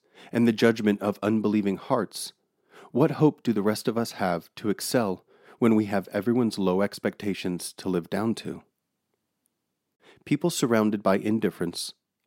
and the judgment of unbelieving hearts, what hope do the rest of us have to excel when we have everyone's low expectations to live down to? People surrounded by indifference,